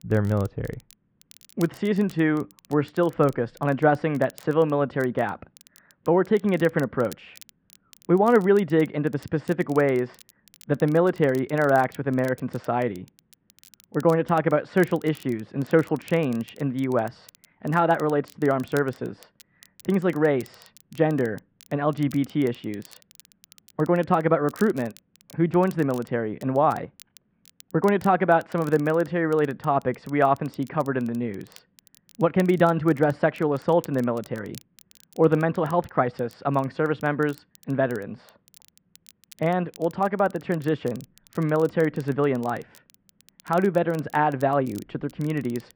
their military. With Season 2, we're still focused on addressing that civil military gap, but we're taking a different approach. We want to really dig into the specific ways that the military interacts with American society. We're going to talk about social issues and social change in the US and how that relates to the armed services, things like race, gender, and LGBT issues. We're going to talk about recruitment. Who joins the military and why? We're going to talk about some of the military related topics we often see covered in the news. What can be done to address sexual assault in the military, or the mental health crisis among service members and veterans? And we'll talk about the transition from military to civilian life. How do veterans add value to their communities